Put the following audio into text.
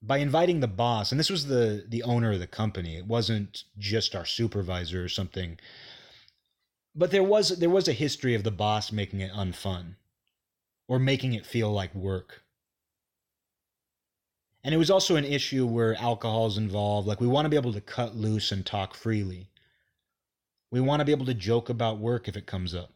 by inviting the boss and this was the the owner of the company it wasn't just our supervisor or something but there was there was a history of the boss making it unfun or making it feel like work and it was also an issue where alcohol is involved. Like we want to be able to cut loose and talk freely. We want to be able to joke about work if it comes up.